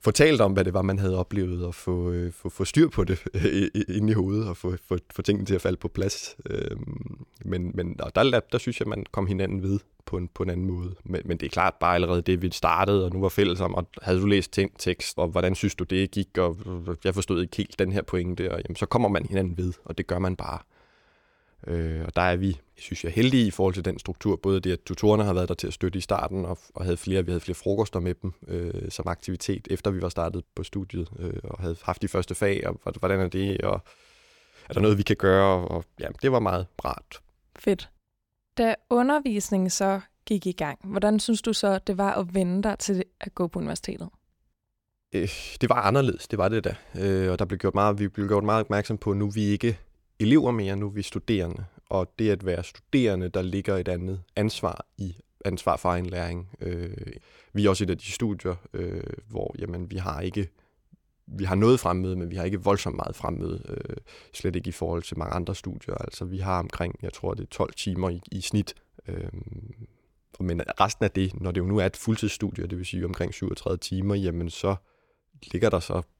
få talt om, hvad det var, man havde oplevet, og få, få, få styr på det inde i hovedet, og få, få, få tingene til at falde på plads. Men, men og der, der, der synes jeg, man kom hinanden ved. På en, på en anden måde, men, men det er klart bare allerede det, vi startede, og nu var fælles om, og havde du læst ting, tekst, og hvordan synes du, det gik, og jeg forstod ikke helt den her pointe, og jamen, så kommer man hinanden ved, og det gør man bare. Øh, og der er vi, synes jeg, heldige i forhold til den struktur, både det, at tutorerne har været der til at støtte i starten, og, og havde flere, vi havde flere frokoster med dem øh, som aktivitet, efter vi var startet på studiet, øh, og havde haft de første fag, og hvordan er det, og er der noget, vi kan gøre, og ja, det var meget brat. Fedt. Da undervisningen så gik i gang, hvordan synes du så, det var at vende dig til at gå på universitetet? Det, det var anderledes, det var det da. Øh, og der blev gjort meget, vi blev gjort meget opmærksom på, at nu er vi ikke elever mere, nu er vi studerende. Og det at være studerende, der ligger et andet ansvar i ansvar for egen læring. Øh, vi er også et af de studier, øh, hvor jamen, vi har ikke vi har noget fremmøde, men vi har ikke voldsomt meget fremmøde, øh, slet ikke i forhold til mange andre studier. Altså, vi har omkring, jeg tror, det er 12 timer i, i snit. Øh, men resten af det, når det jo nu er et fuldtidsstudie, det vil sige omkring 37 timer, jamen så ligger der så